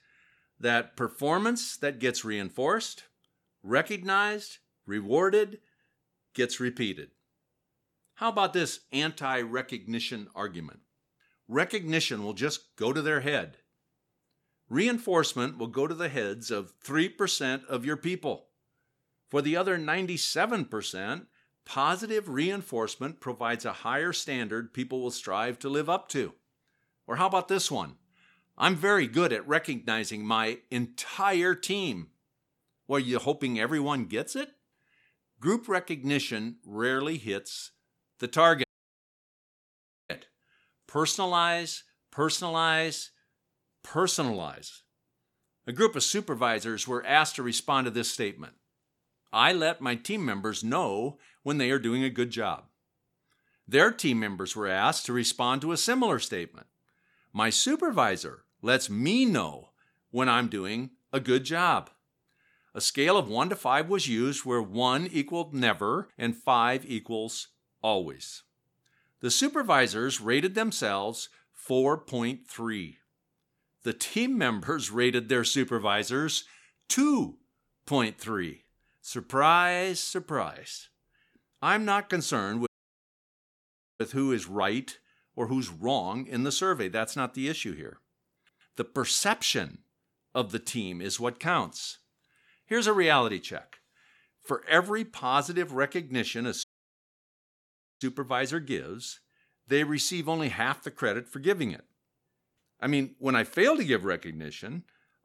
That performance that gets reinforced, recognized, rewarded, gets repeated. How about this anti recognition argument? Recognition will just go to their head. Reinforcement will go to the heads of 3% of your people. For the other 97%, positive reinforcement provides a higher standard people will strive to live up to. Or how about this one? I'm very good at recognizing my entire team. Well, you hoping everyone gets it? Group recognition rarely hits the target. Personalize, personalize, personalize. A group of supervisors were asked to respond to this statement I let my team members know when they are doing a good job. Their team members were asked to respond to a similar statement My supervisor lets me know. When I'm doing a good job, a scale of 1 to 5 was used where 1 equaled never and 5 equals always. The supervisors rated themselves 4.3. The team members rated their supervisors 2.3. Surprise, surprise. I'm not concerned with who is right or who's wrong in the survey. That's not the issue here. The perception. Of the team is what counts. Here's a reality check for every positive recognition a supervisor gives, they receive only half the credit for giving it. I mean, when I fail to give recognition,